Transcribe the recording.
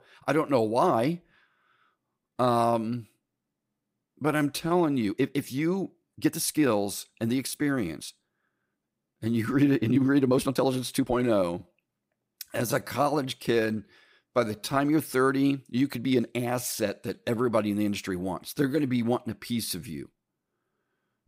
I don't know why. Um but I'm telling you, if, if you get the skills and the experience and you read it, and you read emotional intelligence 2.0 as a college kid, by the time you're 30, you could be an asset that everybody in the industry wants. They're going to be wanting a piece of you.